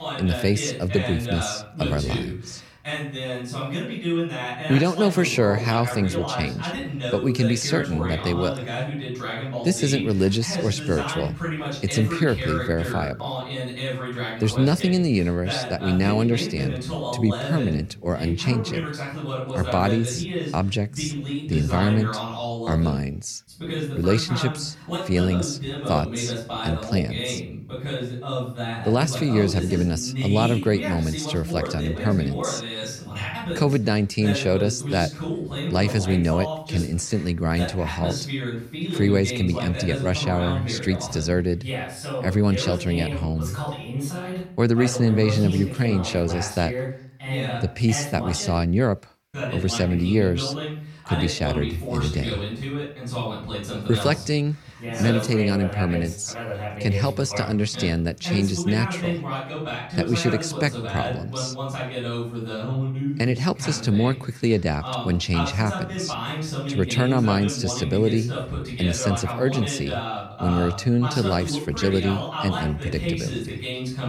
in the face of the briefness of our lives. We don't know for sure how things will change, but we can be certain that they will. This isn't religious or spiritual, it's empirically verifiable. There's nothing in the universe that we now understand to be permanent or unchanging our bodies, objects, the environment, our minds, relationships, feelings, thoughts, and plans. The last few years have given us a lot of great moments to reflect on impermanence. COVID 19 showed us that life as we know it can instantly grind to a halt. Freeways can be empty at rush hour, streets deserted, everyone sheltering at home. Or the recent invasion of Ukraine shows us that the peace that we saw in Europe over 70 years could be shattered in a day. Reflecting, meditating on impermanence can help us to understand that change is natural, that we should expect problems. And it helps us to more quickly adapt when change happens, to return our minds to stability and the sense of urgency when we're attuned to life's fragility and unpredictability.